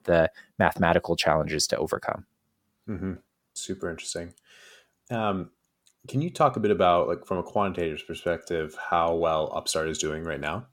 the mathematical challenges to overcome. Mm-hmm. Super interesting. Um, can you talk a bit about, like, from a quantitative perspective, how well Upstart is doing right now?